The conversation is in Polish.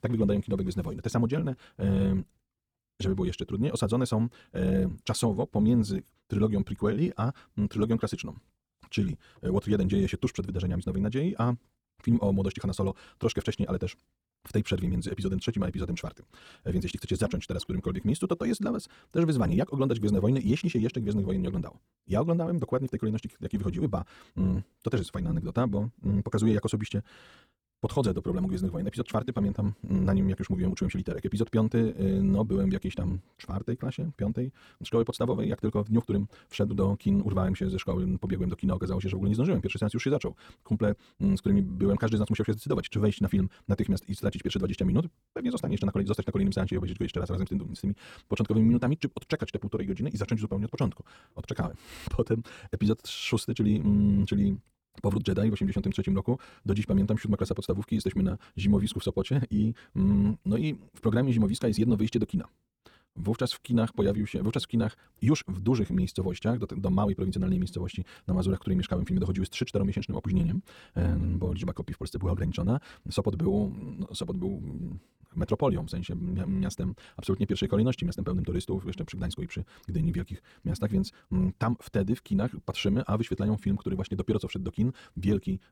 Tak wyglądają kinowe Gwiezdne Wojny. Te samodzielne. Hmm, żeby było jeszcze trudniej, osadzone są e, czasowo pomiędzy trylogią prequel'i a m, trylogią klasyczną. Czyli e, Water 1 dzieje się tuż przed wydarzeniami z Nowej Nadziei, a film o młodości Hanasolo Solo troszkę wcześniej, ale też w tej przerwie między epizodem trzecim a epizodem czwartym. E, więc jeśli chcecie zacząć teraz w którymkolwiek miejscu, to to jest dla was też wyzwanie. Jak oglądać Gwiezdne Wojny, jeśli się jeszcze Gwiezdnych Wojen nie oglądało? Ja oglądałem dokładnie w tej kolejności, jakiej wychodziły, ba, to też jest fajna anegdota, bo pokazuje, jak osobiście podchodzę do problemu Gwiezdnych Wojen. Epizod czwarty, pamiętam, na nim, jak już mówiłem, uczyłem się literek. Epizod piąty, no, byłem w jakiejś tam czwartej klasie, piątej szkoły podstawowej, jak tylko w dniu, w którym wszedł do kin, urwałem się ze szkoły, pobiegłem do kina, okazało się, że w ogóle nie zdążyłem. Pierwszy seans już się zaczął. Kumple, z którymi byłem, każdy z nas musiał się zdecydować, czy wejść na film natychmiast i stracić pierwsze 20 minut, pewnie zostanie jeszcze na kolej- zostać na kolejnym seansie i obejrzeć go jeszcze raz razem z tymi, z tymi początkowymi minutami, czy odczekać te półtorej godziny i zacząć zupełnie od początku. Odczekałem. Potem epizod szósty, czyli, czyli powrót Jedi w 1983 roku. Do dziś pamiętam, siódma klasa podstawówki, jesteśmy na zimowisku w Sopocie i no i w programie zimowiska jest jedno wyjście do kina. Wówczas w kinach pojawił się, wówczas w kinach już w dużych miejscowościach, do, do małej prowincjonalnej miejscowości na Mazurach, w której mieszkałem, filmy dochodziły z 3-4 miesięcznym opóźnieniem, bo liczba kopii w Polsce była ograniczona. Sopot był... No, Sopot był metropolią, w sensie miastem absolutnie pierwszej kolejności, miastem pełnym turystów, jeszcze przy Gdańsku i przy Gdyni, w wielkich miastach, więc tam wtedy w kinach patrzymy, a wyświetlają film, który właśnie dopiero co wszedł do kin, wielki,